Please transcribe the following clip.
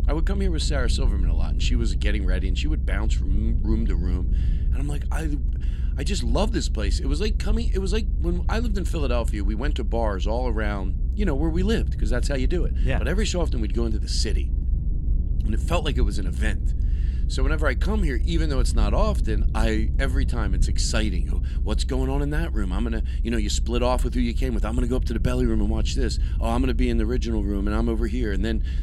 I would come here with Sarah Silverman a lot and she was getting ready and she would bounce from room to room and i'm like i i just love this place it was like coming it was like when i lived in philadelphia we went to bars all around you know where we lived cuz that's how you do it yeah. but every so often we'd go into the city and it felt like it was an event so whenever i come here even though it's not often i every time it's exciting what's going on in that room i'm going to you know you split off with who you came with i'm going to go up to the belly room and watch this oh i'm going to be in the original room and i'm over here and then